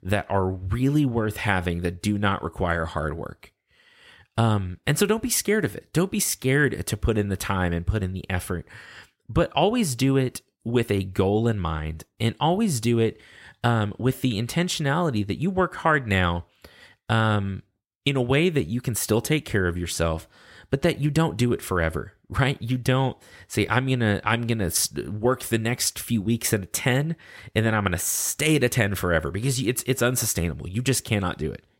that are really worth having that do not require hard work. Um, and so, don't be scared of it. Don't be scared to put in the time and put in the effort, but always do it with a goal in mind, and always do it um, with the intentionality that you work hard now um, in a way that you can still take care of yourself, but that you don't do it forever. Right? You don't say, "I'm gonna, I'm gonna work the next few weeks at a ten, and then I'm gonna stay at a ten forever," because it's it's unsustainable. You just cannot do it.